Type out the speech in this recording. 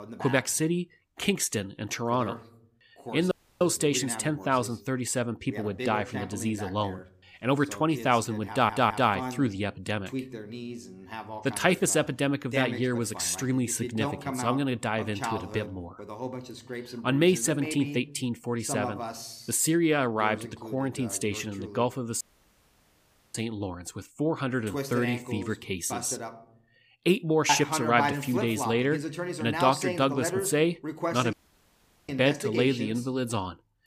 quebec city kingston and toronto. In those stations, 10,037 people would die from the disease alone, and over 20,000 would die through the epidemic. The typhus epidemic of that year was extremely significant, so I'm going to dive into it a bit more. On May 17, 1847, the Syria arrived at the quarantine station in the Gulf of the St. Lawrence with 430 fever cases. Eight more ships arrived a few days later, and a Dr. Douglas would say, Not a bed to lay the invalids on.